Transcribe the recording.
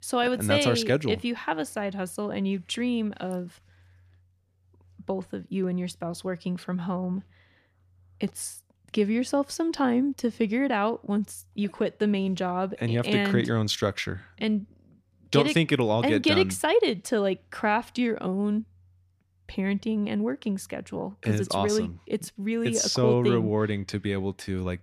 so i would and that's say our schedule. if you have a side hustle and you dream of both of you and your spouse working from home it's give yourself some time to figure it out once you quit the main job and you have and, to create your own structure and don't it, think it'll all and get, get done. excited to like craft your own parenting and working schedule because it's, it's awesome. really it's really it's a so cool rewarding to be able to